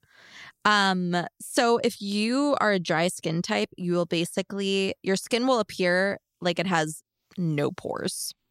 Um so if you are a dry skin type, you will basically your skin will appear like it has no pores.